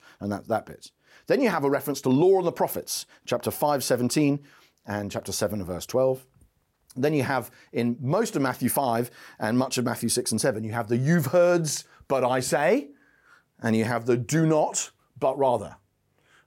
and that, that bit. Then you have a reference to Law and the Prophets, chapter 5, 17 and chapter 7, verse 12. Then you have, in most of Matthew 5 and much of Matthew 6 and 7, you have the you've heards, but I say, and you have the do not, but rather.